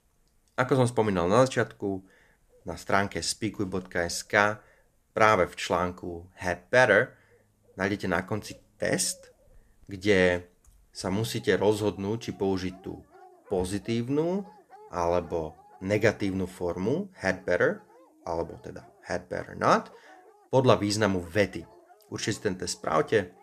Ako som spomínal na začiatku, na stránke speakuj.sk práve v článku Have Better nájdete na konci test, kde sa musíte rozhodnúť, či použiť tú pozitívnu alebo negatívnu formu had better alebo teda had better not podľa významu vety. Určite si ten test